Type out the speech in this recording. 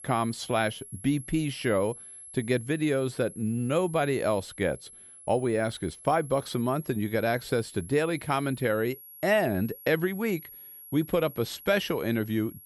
com slash B P Show, to get videos that nobody else gets. All we ask is five bucks a month, and you get access to daily commentary and every week we put up a special interview